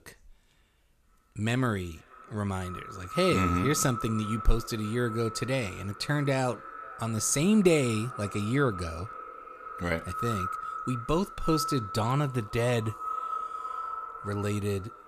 memory reminders like hey mm-hmm. here's something that you posted a year ago today and it turned out on the same day like a year ago right i think we both posted dawn of the dead related